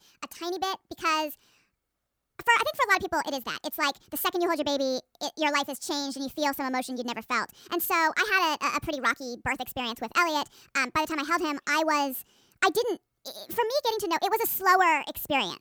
a tiny bit because for i think for a lot of people it is that it's like the second you hold your baby it, your life has changed and you feel some emotion you'd never felt. And so I had a, a pretty rocky birth experience with Elliot. Um, by the time I held him, I was, I didn't, it, for me getting to know, it was a slower